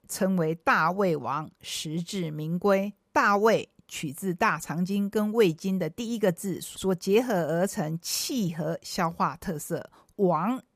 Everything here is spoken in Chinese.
称为大胃王，实至名归。大胃取自大肠经跟胃经的第一个字所结合而成，契合消化特色。王